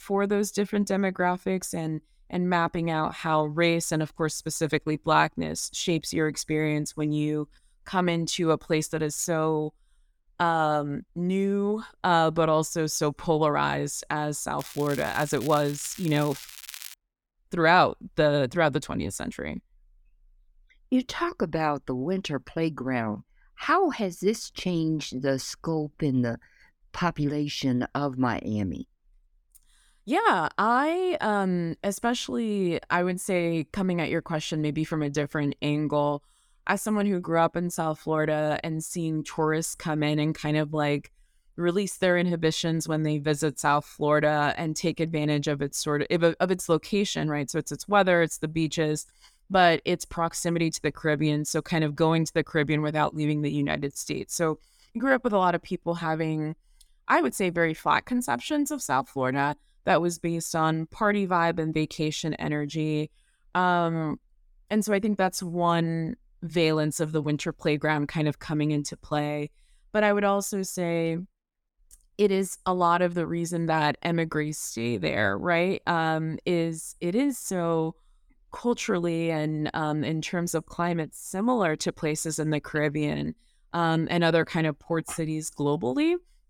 for those different demographics and and mapping out how race and of course specifically blackness shapes your experience when you come into a place that is so um new uh but also so polarized as south florida as it was you know f- throughout the throughout the twentieth century. you talk about the winter playground how has this changed the scope in the population of Miami. Yeah. I um especially I would say coming at your question maybe from a different angle, as someone who grew up in South Florida and seeing tourists come in and kind of like release their inhibitions when they visit South Florida and take advantage of its sort of of its location, right? So it's its weather, it's the beaches, but it's proximity to the Caribbean. So kind of going to the Caribbean without leaving the United States. So you grew up with a lot of people having i would say very flat conceptions of south florida that was based on party vibe and vacation energy um, and so i think that's one valence of the winter playground kind of coming into play but i would also say it is a lot of the reason that emigres stay there right um, is it is so culturally and um, in terms of climate similar to places in the caribbean um, and other kind of port cities globally